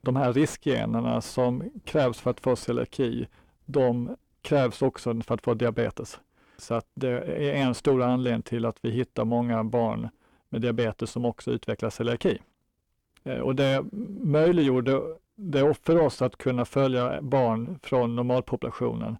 de här riskgenerna som krävs för att få celiaki, de krävs också för att få diabetes. Så att det är en stor anledning till att vi hittar många barn med diabetes som också utvecklar celiaki. Och det möjliggjorde det ofta för oss att kunna följa barn från normalpopulationen